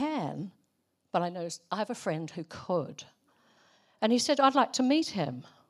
But I know I have a friend who could, and he said I'd like to meet him.